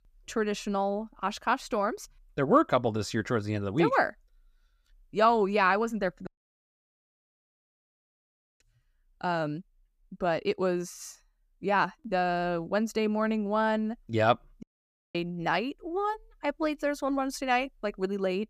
traditional Oshkosh storms. There were a couple this year towards the end of the week. There were. Oh yeah, I wasn't there for those, Um, but it was, yeah, the Wednesday morning one. Yep. The Wednesday night one, I played there's one Wednesday night, like really